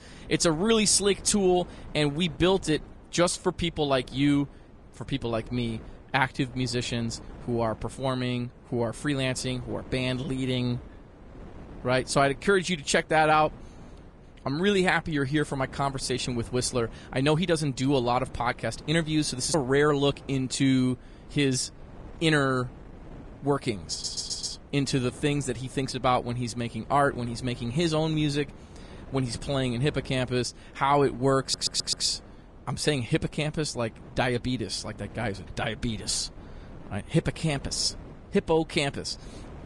It's a really slick tool, and we built it just for people like you, for people like me, active musicians who are performing, who are freelancing, who are band leading. Right. So I'd encourage you to check that out. I'm really happy you're here for my conversation with Whistler. I know he doesn't do a lot of podcast interviews, so this is a rare look into his. Inner workings into the things that he thinks about when he's making art, when he's making his own music, when he's playing in hippocampus, how it works. I'm saying hippocampus like diabetes, like that guy's a diabetes. Right. Hippocampus. Hippocampus.